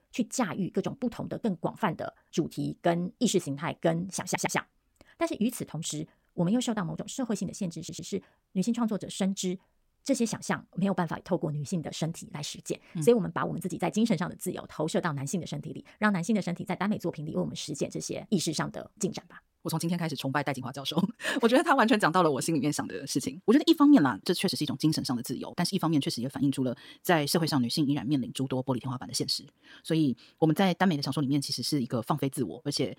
去驾驭各种不同的、更广泛的主题、跟意识形态、跟想象。但是与此同时，我们又受到某种社会性的限制，是女性创作者深知这些想象没有办法透过女性的身体来实践、嗯，所以我们把我们自己在精神上的自由投射到男性的身体里，让男性的身体在耽美作品里为我们实践这些意识上的进展。我从今天开始崇拜戴锦华教授，我觉得他完全讲到了我心里面想的事情。我觉得一方面啦，这确实是一种精神上的自由，但是一方面确实也反映出了在社会上女性依然面临诸多玻璃天花板的现实。所以我们在耽美的小说里面，其实是一个放飞自我，而且